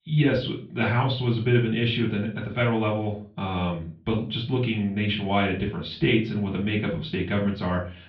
yes the house was a bit of an issue at the, at the federal level um, but just looking nationwide at different states and what the makeup of state governments are